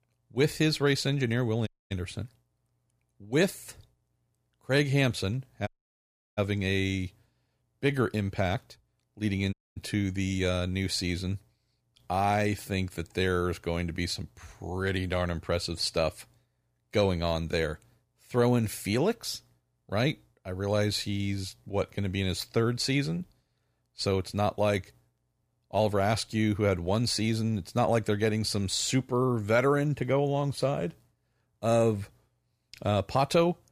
With his race engineer, Will Anderson, with Craig Hampson having a bigger impact leading into the uh, new season, I think that there's going to be some pretty darn impressive stuff going on there. Throw in Felix, right? I realize he's what, going to be in his third season. So it's not like Oliver Askew, who had one season, it's not like they're getting some super veteran to go alongside. Of uh, Pato,